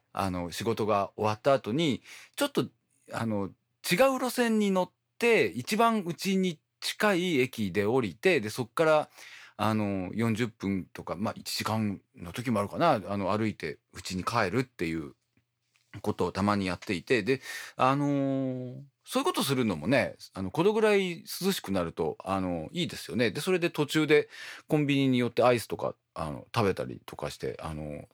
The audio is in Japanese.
、あのー、仕事が終わった後に、ちょっと、あのー、違う路線に乗って、で、一番うちに近い駅で降りて、で、そっから、あの、40分とか、ま、1時間の時もあるかな、あの、歩いてうちに帰るっていうことをたまにやっていて、で、あの、そういうことするのもね、あの、このぐらい涼しくなると、あの、いいですよね。で、それで途中でコンビニに寄ってアイスとか、あの、食べたりとかして、あの、